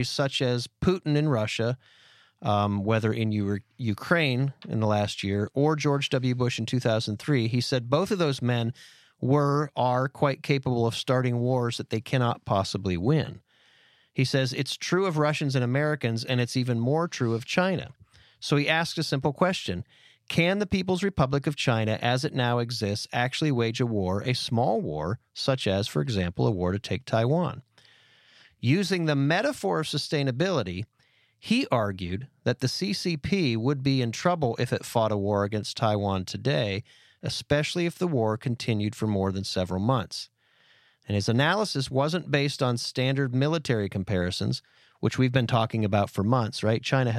such as Putin in Russia, um, whether in U- Ukraine in the last year, or George W. Bush in 2003, he said both of those men were, are quite capable of starting wars that they cannot possibly win. He says it's true of Russians and Americans, and it's even more true of China. So he asked a simple question Can the People's Republic of China, as it now exists, actually wage a war, a small war, such as, for example, a war to take Taiwan? Using the metaphor of sustainability, he argued that the CCP would be in trouble if it fought a war against Taiwan today, especially if the war continued for more than several months. And his analysis wasn't based on standard military comparisons, which we've been talking about for months, right? China